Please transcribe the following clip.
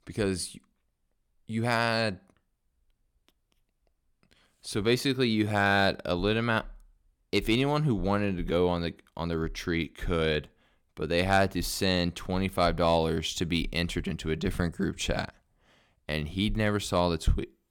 because you had. So basically, you had a little amount. If anyone who wanted to go on the on the retreat could, but they had to send twenty five dollars to be entered into a different group chat, and he never saw the tweet,